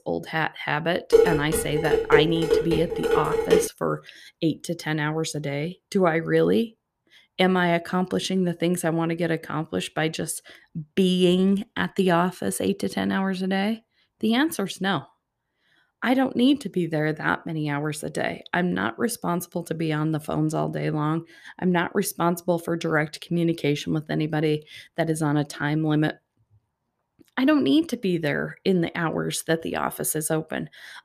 old hat habit and i say that i need to be at the office for 8 to 10 hours a day do i really Am I accomplishing the things I want to get accomplished by just being at the office eight to 10 hours a day? The answer is no. I don't need to be there that many hours a day. I'm not responsible to be on the phones all day long. I'm not responsible for direct communication with anybody that is on a time limit. I don't need to be there in the hours that the office is open.